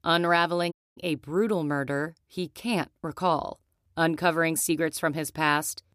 unraveling a brutal murder he can't recall. Uncovering secrets from his past,